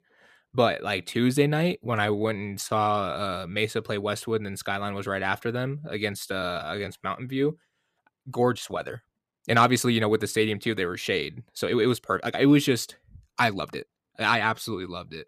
but like tuesday night when i went and saw uh, mesa play westwood and then skyline was right after them against uh against mountain view gorgeous weather and obviously you know with the stadium too they were shade so it, it was perfect like, it was just i loved it I absolutely loved it.